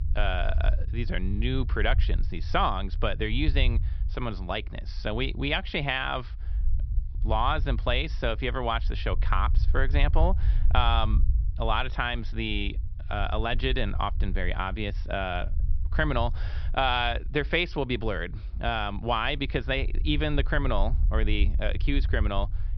these are new productions these songs but they're using someone's likeness so we, we actually have laws in place so if you ever watch the show cops for example um, a lot of times the uh, alleged and often very obvious uh, criminal uh, their face will be blurred um, why because they even the criminal or the uh, accused criminal,